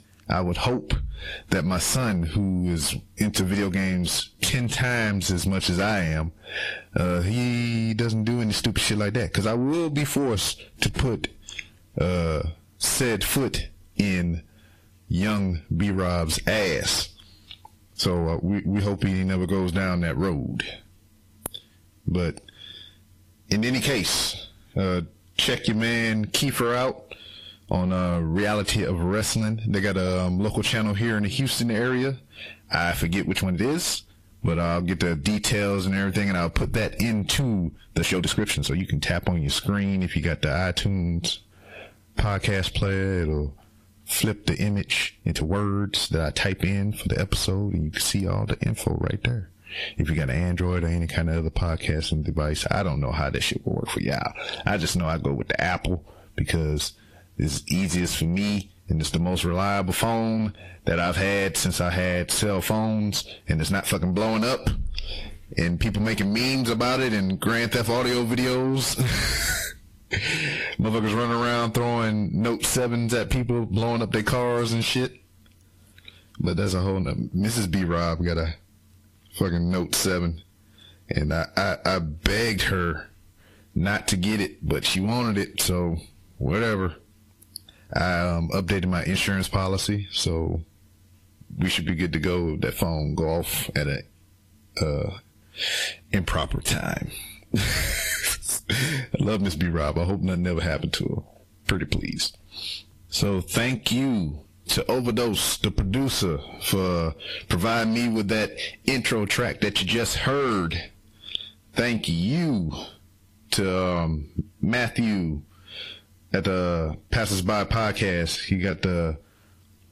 I would hope that my son, who is into video games 10 times as much as I am, uh, he doesn't do any stupid shit like that. Cause I will be forced to put, uh, said foot in young B Rob's ass. So uh, we, we hope he never goes down that road. But in any case, uh, check your man Kiefer out on uh, Reality of Wrestling. They got a um, local channel here in the Houston area. I forget which one it is, but I'll get the details and everything and I'll put that into the show description so you can tap on your screen. If you got the iTunes podcast player, it'll flip the image into words that I type in for the episode and you can see all the info right there. If you got an Android or any kind of other podcasting device, I don't know how that shit will work for y'all. I just know I go with the Apple because it's easiest for me, and it's the most reliable phone that I've had since I had cell phones, and it's not fucking blowing up and people making memes about it and Grand Theft Audio videos, motherfuckers running around throwing Note sevens at people, blowing up their cars and shit. But that's a whole nother. Mrs. B Rob got a. Fucking note seven. And I, I, I begged her not to get it, but she wanted it. So whatever. I, um, updated my insurance policy. So we should be good to go if that phone go off at a, uh, improper time. I love Miss B Rob. I hope nothing ever happened to her. Pretty pleased. So thank you to Overdose, the producer, for, Provide me with that intro track that you just heard. Thank you to um, Matthew at the Passersby Podcast. He got the